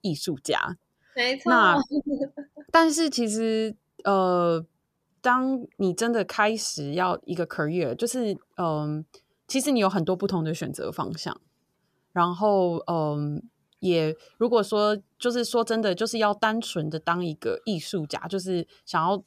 艺术家，没错。但是其实，呃，当你真的开始要一个 career，就是嗯、呃，其实你有很多不同的选择方向，然后嗯。呃也如果说，就是说真的，就是要单纯的当一个艺术家，就是想要